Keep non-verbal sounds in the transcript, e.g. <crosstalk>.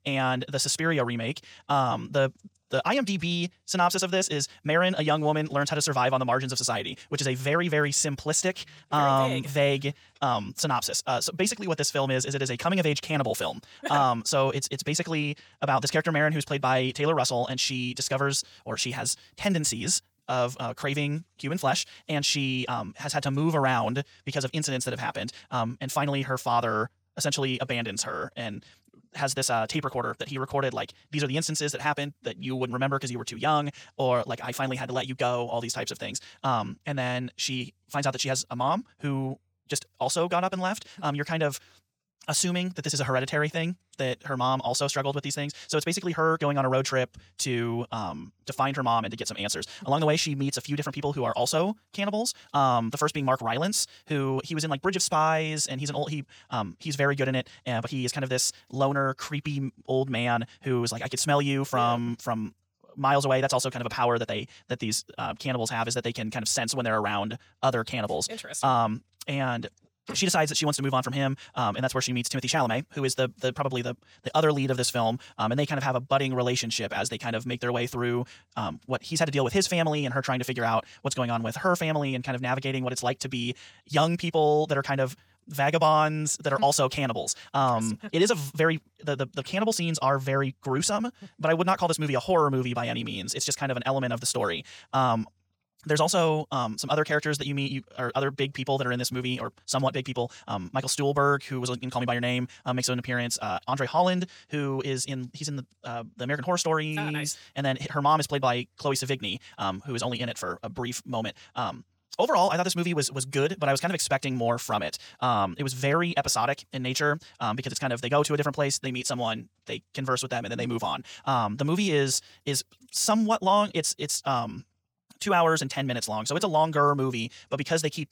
and the Suspiria remake. Um, the the IMDb. Synopsis of this is: Marin, a young woman, learns how to survive on the margins of society, which is a very, very simplistic, very um, vague. vague, um, synopsis. Uh, so basically, what this film is is it is a coming-of-age cannibal film. <laughs> um, so it's it's basically about this character Marin, who's played by Taylor Russell, and she discovers or she has tendencies of uh, craving. Human flesh, and she um, has had to move around because of incidents that have happened. Um, and finally, her father essentially abandons her and has this uh, tape recorder that he recorded like, these are the instances that happened that you wouldn't remember because you were too young, or like, I finally had to let you go, all these types of things. Um, and then she finds out that she has a mom who just also got up and left um, you're kind of assuming that this is a hereditary thing that her mom also struggled with these things so it's basically her going on a road trip to um, to find her mom and to get some answers mm-hmm. along the way she meets a few different people who are also cannibals um, the first being mark rylance who he was in like bridge of spies and he's an old he um, he's very good in it, and, but he is kind of this loner, creepy old man who is like I could smell you from yeah. from miles away. That's also kind of a power that they that these uh, cannibals have is that they can kind of sense when they're around other cannibals. Interesting. Um, and <clears throat> she decides that she wants to move on from him, Um, and that's where she meets Timothy Chalamet, who is the the probably the the other lead of this film, um, and they kind of have a budding relationship as they kind of make their way through um, what he's had to deal with his family and her trying to figure out what's going on with her family and kind of navigating what it's like to be young people that are kind of vagabonds that are mm-hmm. also cannibals. Um, <laughs> it is a very the, the, the cannibal scenes are very gruesome, but I would not call this movie a horror movie by any means. It's just kind of an element of the story. Um, there's also um, some other characters that you meet. You are other big people that are in this movie or somewhat big people. Um, Michael Stuhlberg, who was in call me by your name, uh, makes an appearance uh, Andre Holland, who is in, he's in the, uh, the American Horror Story, oh, nice. and then hit, her mom is played by Chloe Savigny, um, who is only in it for a brief moment. Um, overall, I thought this movie was was good, but I was kind of expecting more from it. Um, it was very episodic in nature um, because it's kind of they go to a different place, they meet someone, they converse with them, and then they move on. Um, the movie is is somewhat long it's it's um 2 hours and 10 minutes long so it's a longer movie but because they keep